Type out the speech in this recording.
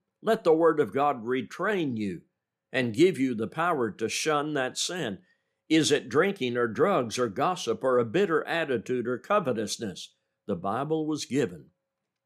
Let the Word of God retrain you and give you the power to shun that sin. Is it drinking or drugs or gossip or a bitter attitude or covetousness? The Bible was given